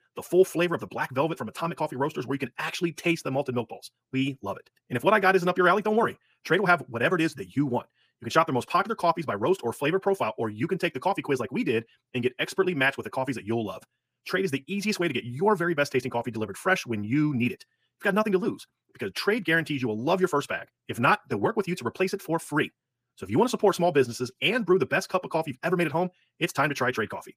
the full flavor of the Black Velvet from Atomic Coffee Roasters, where you can actually taste the malted milk balls. We love it. And if what I got isn't up your alley, don't worry. Trade will have whatever it is that you want. You can shop their most popular coffees by roast or flavor profile, or you can take the coffee quiz like we did and get expertly matched with the coffees that you'll love trade is the easiest way to get your very best tasting coffee delivered fresh when you need it. you've got nothing to lose because trade guarantees you will love your first bag if not they'll work with you to replace it for free so if you want to support small businesses and brew the best cup of coffee you've ever made at home it's time to try trade coffee